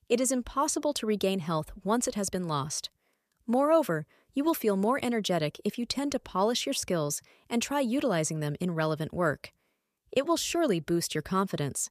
It is impossible to regain health once it has been lost. Moreover, you will feel more energetic if you tend to polish your skills and try utilizing them in relevant work. It will surely boost your confidence.